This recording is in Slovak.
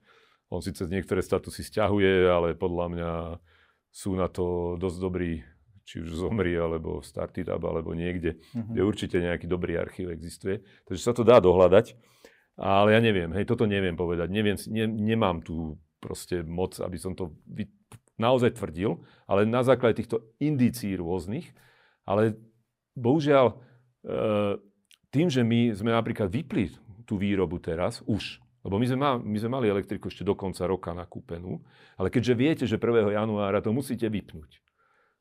On síce niektoré statusy stiahuje, ale podľa mňa sú na to dosť dobrí, či už Zomri, alebo Up, alebo niekde, mm-hmm. kde určite nejaký dobrý archív existuje. Takže sa to dá dohľadať, ale ja neviem, hej, toto neviem povedať. Neviem, ne, nemám tu proste moc, aby som to vy, naozaj tvrdil, ale na základe týchto indícií rôznych, ale bohužiaľ e, tým, že my sme napríklad vypli tú výrobu teraz už, lebo my sme mali elektriku ešte do konca roka nakúpenú, ale keďže viete, že 1. januára to musíte vypnúť